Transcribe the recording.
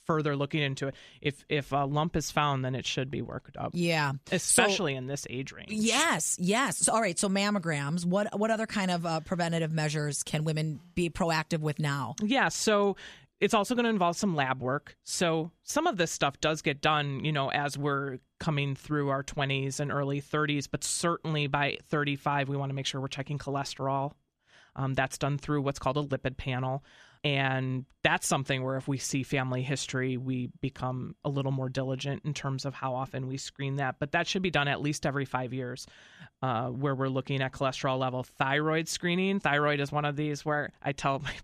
Further looking into it, if if a lump is found, then it should be worked up. Yeah, especially so, in this age range. Yes, yes. So, all right. So mammograms. What what other kind of uh, preventative measures can women be proactive with now? Yeah. So it's also going to involve some lab work. So some of this stuff does get done. You know, as we're coming through our twenties and early thirties, but certainly by thirty five, we want to make sure we're checking cholesterol. Um, that's done through what's called a lipid panel and that's something where if we see family history we become a little more diligent in terms of how often we screen that but that should be done at least every five years uh, where we're looking at cholesterol level thyroid screening thyroid is one of these where i tell my